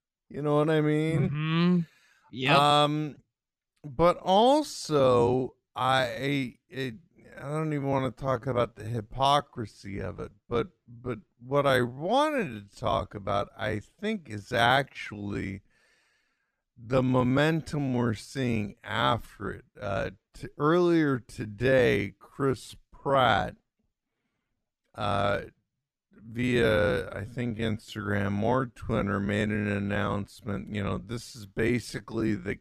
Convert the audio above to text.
you know what I mean mm-hmm. yep. um but also I it, I don't even want to talk about the hypocrisy of it but but what I wanted to talk about I think is actually the momentum we're seeing after it uh t- earlier today Chris Pratt uh Via, I think Instagram or Twitter, made an announcement. You know, this is basically the